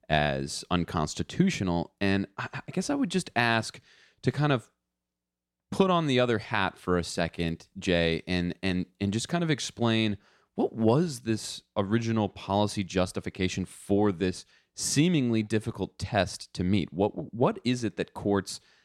as unconstitutional and I guess I would just ask to kind of put on the other hat for a second Jay and and and just kind of explain what was this original policy justification for this seemingly difficult test to meet what what is it that courts,